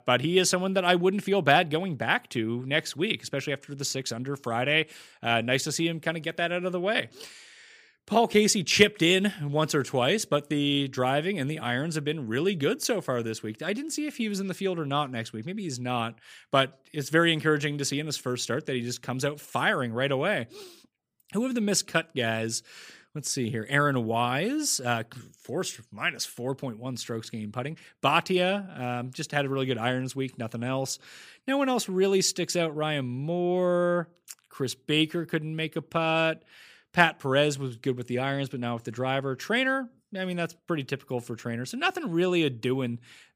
But he is someone that I wouldn't feel bad going back to next week, especially after the six under Friday. Uh, nice to see him kind of get that out of the way. Paul Casey chipped in once or twice, but the driving and the irons have been really good so far this week. I didn't see if he was in the field or not next week. Maybe he's not, but it's very encouraging to see in his first start that he just comes out firing right away. Who of the miscut guys? Let's see here. Aaron Wise, uh, forced minus 4.1 strokes game putting. Batia um, just had a really good Irons week, nothing else. No one else really sticks out. Ryan Moore, Chris Baker couldn't make a putt. Pat Perez was good with the Irons, but now with the driver. Trainer, I mean, that's pretty typical for trainers. So nothing really a doing